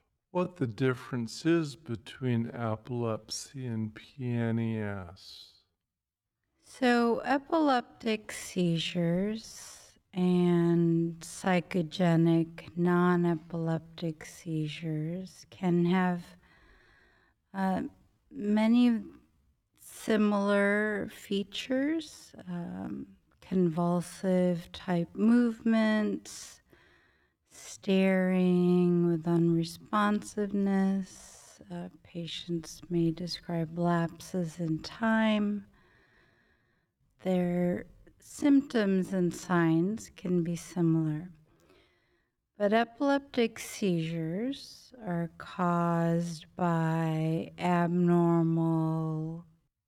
what the difference is between epilepsy and PNES? So, epileptic seizures and psychogenic non epileptic seizures can have uh, many similar features um, convulsive type movements, staring with unresponsiveness. Uh, patients may describe lapses in time. Their symptoms and signs can be similar. But epileptic seizures are caused by abnormal